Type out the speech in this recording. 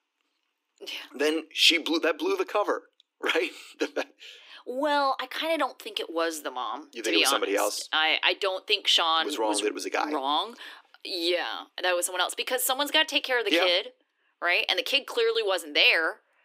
Yeah. Then she blew that blew the cover, right? well, I kind of don't think it was the mom. You think it was honest. somebody else? I I don't think Sean it was wrong was that it was a guy. Wrong. Yeah, that was someone else because someone's got to take care of the yeah. kid, right? And the kid clearly wasn't there.